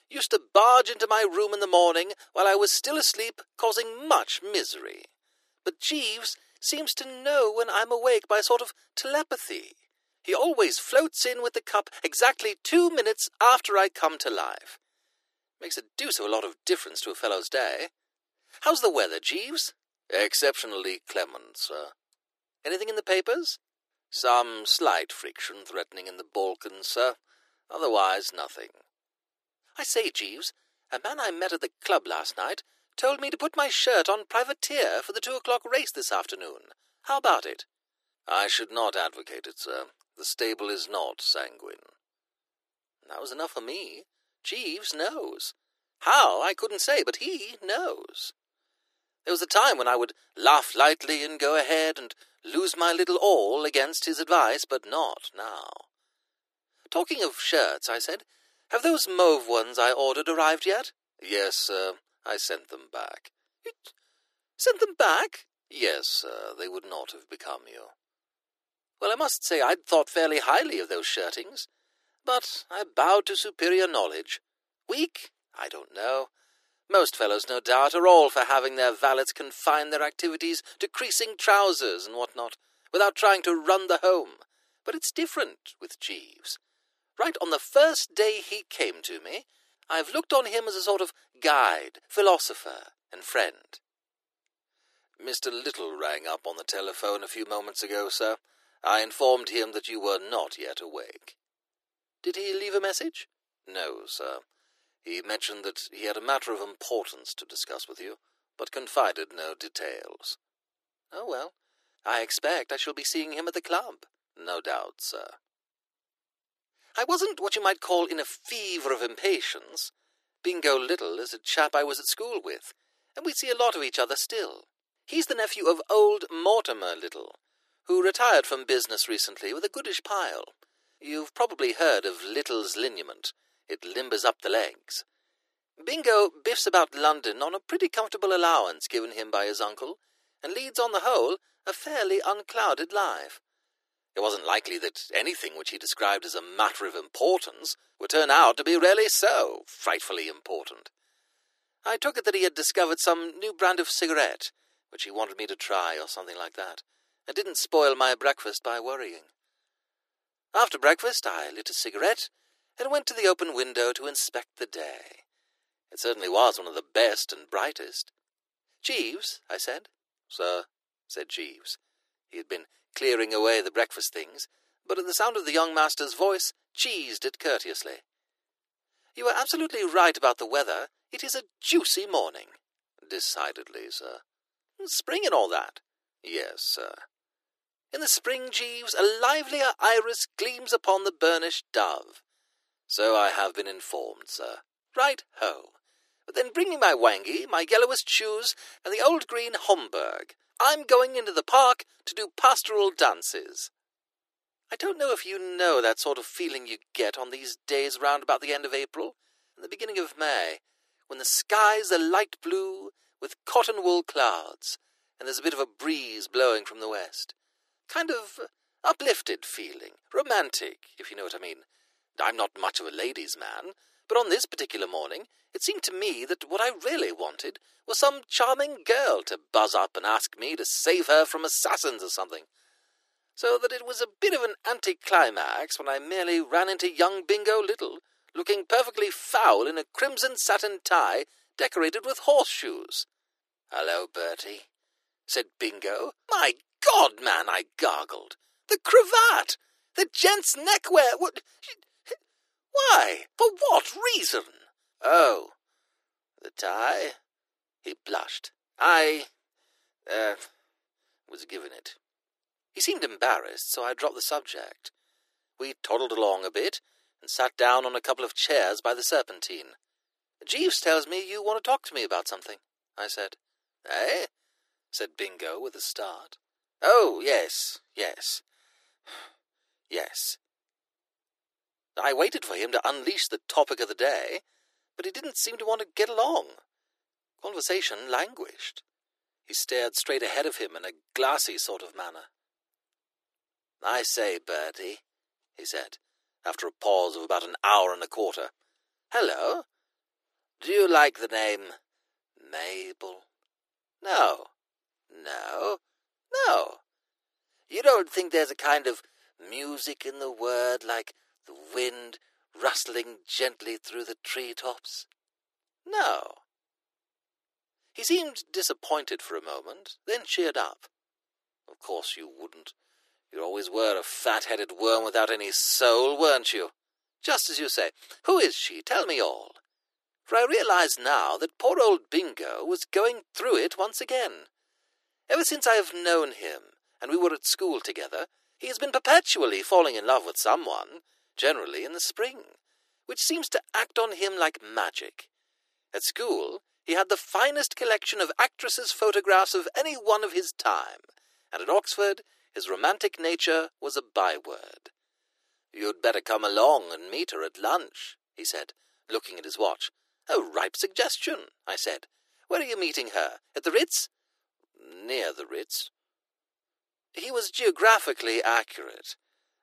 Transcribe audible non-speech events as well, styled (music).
used to barge into my room in the morning while i was still asleep causing much misery but jeeves seems to know when i'm awake by a sort of telepathy he always floats in with the cup exactly two minutes after i come to life. makes a deuce of a lot of difference to a fellow's day how's the weather jeeves exceptionally clement sir anything in the papers. Some slight friction threatening in the Balkans, sir. Otherwise, nothing. I say, Jeeves, a man I met at the club last night told me to put my shirt on privateer for the two o'clock race this afternoon. How about it? I should not advocate it, sir. The stable is not sanguine. That was enough for me. Jeeves knows. How, I couldn't say, but he knows. There was a time when I would laugh lightly and go ahead and lose my little all against his advice, but not now. Talking of shirts, I said, have those mauve ones I ordered arrived yet? Yes, sir, uh, I sent them back. Sent them back? Yes, sir, uh, they would not have become you. Well, I must say, I'd thought fairly highly of those shirtings, but I bowed to superior knowledge. Weak? I don't know. Most fellows, no doubt, are all for having their valets confine their activities to creasing trousers and what not, without trying to run the home. But it's different with Jeeves. Right on the first day he came to me, I have looked on him as a sort of guide, philosopher, and friend. Mr. Little rang up on the telephone a few moments ago, sir. I informed him that you were not yet awake. Did he leave a message? No, sir. He mentioned that he had a matter of importance to discuss with you, but confided no details. Oh, well, I expect I shall be seeing him at the club. No doubt, sir. I wasn't what you might call in a fever of impatience. Bingo Little is a chap I was at school with, and we see a lot of each other still. He's the nephew of old Mortimer Little, who retired from business recently with a goodish pile. You've probably heard of Little's lineament. It limbers up the legs. Bingo biffs about London on a pretty comfortable allowance given him by his uncle, and leads, on the whole, a fairly unclouded life. It wasn't likely that anything which he described as a matter of importance would turn out to be really so frightfully important. I took it that he had discovered some new brand of cigarette, which he wanted me to try or something like that, and didn't spoil my breakfast by worrying. After breakfast, I lit a cigarette. And went to the open window to inspect the day. It certainly was one of the best and brightest. Jeeves, I said. Sir, said Jeeves. He had been clearing away the breakfast things, but at the sound of the young master's voice cheesed it courteously. You are absolutely right about the weather. It is a juicy morning. Decidedly, sir. Spring and all that. Yes, sir. In the spring, Jeeves, a livelier iris gleams upon the burnished dove. So I have been informed, sir. Right ho. But then bring me my wangy, my yellowest shoes, and the old green Homburg. I'm going into the park to do pastoral dances. I don't know if you know that sort of feeling you get on these days round about the end of April and the beginning of May, when the skies are light blue with cotton wool clouds, and there's a bit of a breeze blowing from the west. Kind of uplifted feeling, romantic, if you know what I mean. I'm not much of a ladies' man, but on this particular morning it seemed to me that what I really wanted was some charming girl to buzz up and ask me to save her from assassins or something. So that it was a bit of an anticlimax when I merely ran into young Bingo Little, looking perfectly foul in a crimson satin tie decorated with horseshoes. Hello, Bertie, said Bingo. My God, man, I gargled. The cravat! The gent's neckwear! What? Why? For what reason? Oh, the tie. He blushed. I, er, uh, was given it. He seemed embarrassed, so I dropped the subject. We toddled along a bit and sat down on a couple of chairs by the serpentine. Jeeves tells me you want to talk to me about something, I said. Eh? said Bingo with a start. Oh, yes, yes. (sighs) yes. I waited for him to unleash the topic of the day, but he didn't seem to want to get along. Conversation languished. He stared straight ahead of him in a glassy sort of manner. I say, Bertie, he said, after a pause of about an hour and a quarter. Hello? Do you like the name Mabel? No. No? No. You don't think there's a kind of music in the word like. The wind rustling gently through the tree tops? No. He seemed disappointed for a moment, then cheered up. Of course you wouldn't. You always were a fat-headed worm without any soul, weren't you? Just as you say. Who is she? Tell me all. For I realise now that poor old Bingo was going through it once again. Ever since I have known him, and we were at school together, he has been perpetually falling in love with someone generally in the spring which seems to act on him like magic at school he had the finest collection of actresses photographs of any one of his time and at oxford his romantic nature was a byword. you'd better come along and meet her at lunch he said looking at his watch a ripe suggestion i said where are you meeting her at the ritz near the ritz he was geographically accurate.